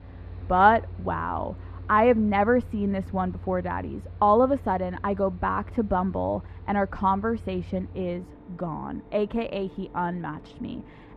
But wow. I have never seen this one before, daddies. All of a sudden, I go back to Bumble and our conversation is gone. AKA he unmatched me.